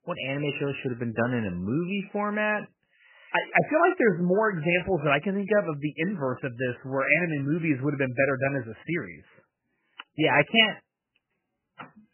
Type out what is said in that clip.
What anime shows should have been done in a movie format? I, I feel like there's more examples that I can think of of the inverse of this where anime movies would have been better done as a series. Yeah, I can't